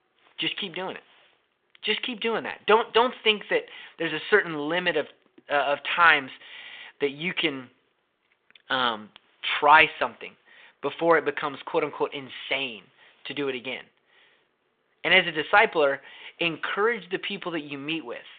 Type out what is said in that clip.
just keep doing it. Just keep doing that. Don't don't think that there's a certain limit of uh, of times that you can um, try something before it becomes quote unquote insane to do it again. And as a discipler, encourage the people that you meet with